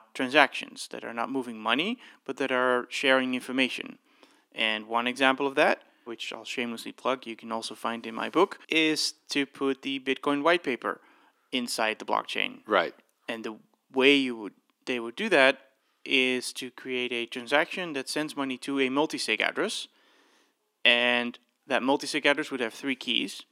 transactions, that are not moving money, but that are sharing information. And one example of that, which I'll shamelessly plug, you can also find in my book, is to put the Bitcoin white paper inside the blockchain. Right. And the way you would. They would do that is to create a transaction that sends money to a multisig address, and that multisig address would have three keys.